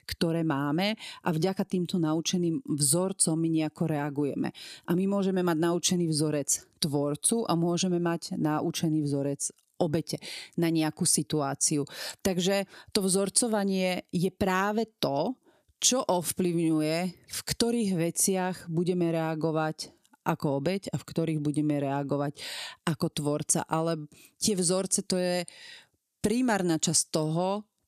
ktoré máme a vďaka týmto naučeným vzorcom my nejako reagujeme. A my môžeme mať naučený vzorec tvorcu a môžeme mať naučený vzorec obete na nejakú situáciu. Takže to vzorcovanie je práve to, čo ovplyvňuje, v ktorých veciach budeme reagovať ako obeť, a v ktorých budeme reagovať ako tvorca, ale tie vzorce to je primárna časť toho